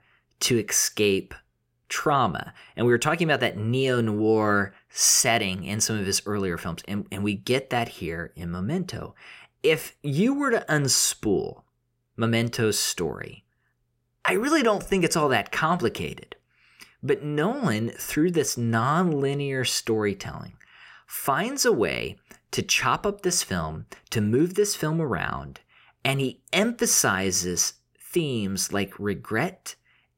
to escape trauma. And we were talking about that neo noir setting in some of his earlier films, and, and we get that here in Memento if you were to unspool memento's story i really don't think it's all that complicated but nolan through this non-linear storytelling finds a way to chop up this film to move this film around and he emphasizes themes like regret